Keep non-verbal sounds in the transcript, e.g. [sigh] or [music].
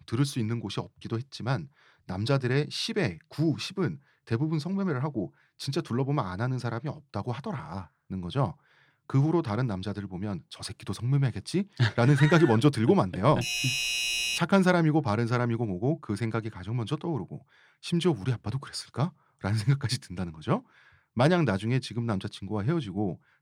들을 수 있는 곳이 없기도 했지만 남자들의 10에 9, 10은 대부분 성매매를 하고 진짜 둘러보면 안 하는 사람이 없다고 하더라는 거죠 그 후로 다른 남자들을 보면 저 새끼도 성매매 하겠지? 라는 [laughs] 생각이 먼저 들고 만돼요 [laughs] 착한 사람이고 바른 사람이고 뭐고 그 생각이 가장 먼저 떠오르고 심지어 우리 아빠도 그랬을까? 라는 생각까지 든다는 거죠. 만약 나중에 지금 남자 친구와 헤어지고